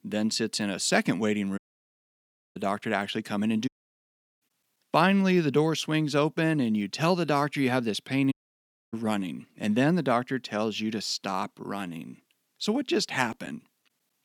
then sits in a second waiting room, the doctor to actually come in and do Finally, the door swings open and you tell the doctor you have this pain in you're running. And then the doctor tells you to stop running. So, what just happened?